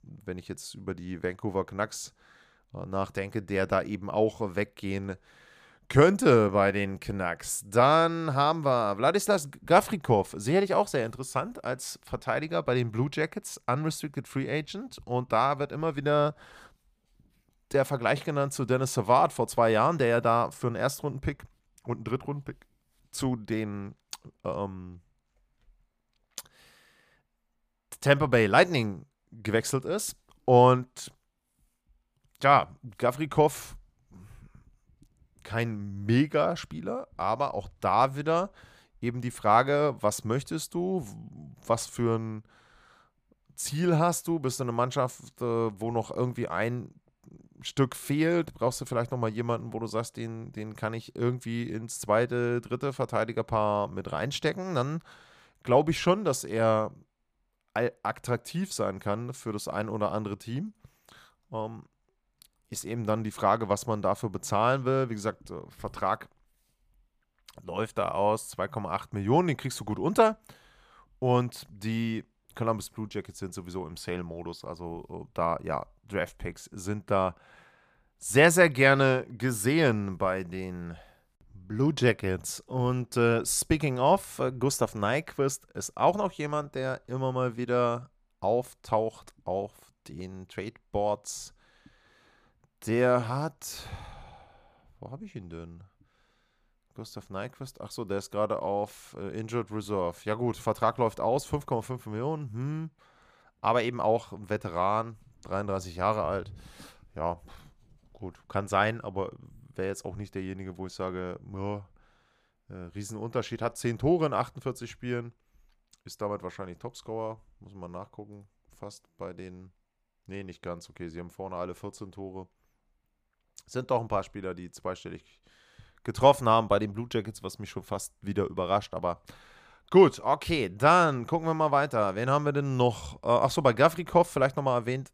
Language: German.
wenn ich jetzt über die Vancouver Knacks Nachdenke, der da eben auch weggehen könnte bei den Knacks. Dann haben wir Wladislas Gafrikov, sicherlich auch sehr interessant, als Verteidiger bei den Blue Jackets, Unrestricted Free Agent. Und da wird immer wieder der Vergleich genannt zu Dennis Savard vor zwei Jahren, der ja da für einen Erstrundenpick und einen Drittrundenpick zu den ähm, Tampa Bay Lightning gewechselt ist. Und ja, Gavrikov kein Mega-Spieler, aber auch da wieder eben die Frage: Was möchtest du? Was für ein Ziel hast du? Bist du eine Mannschaft, wo noch irgendwie ein Stück fehlt? Brauchst du vielleicht noch mal jemanden, wo du sagst, den, den kann ich irgendwie ins zweite, dritte Verteidigerpaar mit reinstecken? Dann glaube ich schon, dass er attraktiv sein kann für das ein oder andere Team. Ähm, ist eben dann die Frage, was man dafür bezahlen will. Wie gesagt, Vertrag läuft da aus, 2,8 Millionen, den kriegst du gut unter. Und die Columbus Blue Jackets sind sowieso im Sale-Modus, also da, ja, Draft-Picks sind da sehr, sehr gerne gesehen bei den Blue Jackets. Und äh, speaking of, äh, Gustav Nyquist ist auch noch jemand, der immer mal wieder auftaucht auf den Tradeboards. Der hat. Wo habe ich ihn denn? Gustav Nyquist. Achso, der ist gerade auf Injured Reserve. Ja, gut, Vertrag läuft aus. 5,5 Millionen. Hm. Aber eben auch Veteran. 33 Jahre alt. Ja, gut. Kann sein, aber wäre jetzt auch nicht derjenige, wo ich sage: ja, Riesenunterschied. Hat 10 Tore in 48 Spielen. Ist damit wahrscheinlich Topscorer. Muss man nachgucken. Fast bei denen. Nee, nicht ganz. Okay, sie haben vorne alle 14 Tore. Sind doch ein paar Spieler, die zweistellig getroffen haben bei den Blue Jackets, was mich schon fast wieder überrascht. Aber gut, okay, dann gucken wir mal weiter. Wen haben wir denn noch? Achso, bei Gavrikov vielleicht nochmal erwähnt.